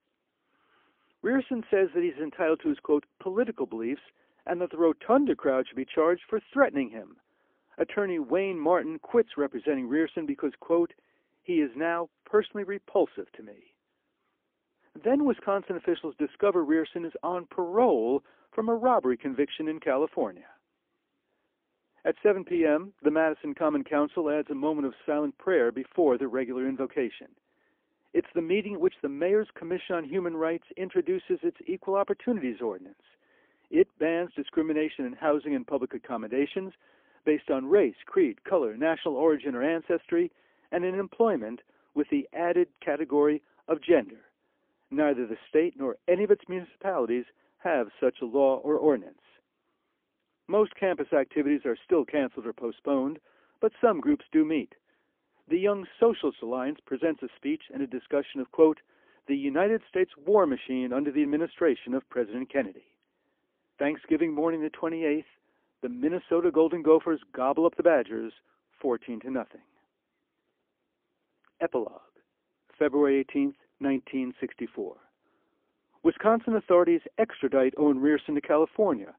Rearson says that he is entitled to his, quote, political beliefs and that the Rotunda crowd should be charged for threatening him. Attorney Wayne Martin quits representing Rearson because, quote, he is now personally repulsive to me. Then Wisconsin officials discover Rearson is on parole. From a robbery conviction in California. At 7 p.m., the Madison Common Council adds a moment of silent prayer before the regular invocation. It's the meeting at which the Mayor's Commission on Human Rights introduces its Equal Opportunities Ordinance. It bans discrimination in housing and public accommodations based on race, creed, color, national origin, or ancestry, and in employment with the added category of gender. Neither the state nor any of its municipalities. Have such a law or ordinance. Most campus activities are still canceled or postponed, but some groups do meet. The Young Socialist Alliance presents a speech and a discussion of, quote, the United States war machine under the administration of President Kennedy. Thanksgiving morning, the 28th, the Minnesota Golden Gophers gobble up the Badgers 14 to nothing. Epilogue, February 18, 1964. Wisconsin authorities extradite Owen Rearson to California,